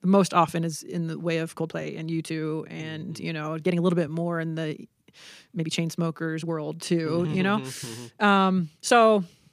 the most often is in the way of Coldplay and U2 and, you know, getting a little bit more in the maybe Chain Chainsmokers world too, you know? um, so, uh,